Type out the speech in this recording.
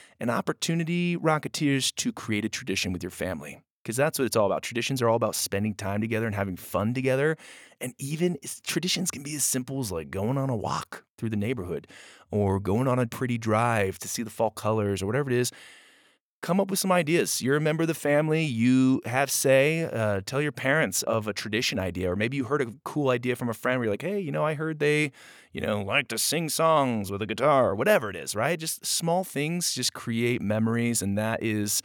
an opportunity, Rocketeers, to create a tradition with your family because that's what it's all about traditions are all about spending time together and having fun together and even traditions can be as simple as like going on a walk through the neighborhood or going on a pretty drive to see the fall colors or whatever it is come up with some ideas you're a member of the family you have say uh, tell your parents of a tradition idea or maybe you heard a cool idea from a friend where you're like hey you know i heard they you know like to sing songs with a guitar or whatever it is right just small things just create memories and that is